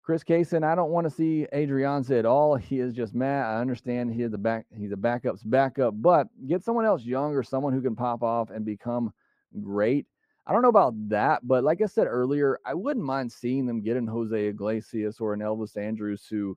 Chris Kaysen, I don't want to see Adrianza at all. He is just mad. I understand he has a back, he's a backup's backup, but get someone else younger, someone who can pop off and become great. I don't know about that, but like I said earlier, I wouldn't mind seeing them get in Jose Iglesias or an Elvis Andrews who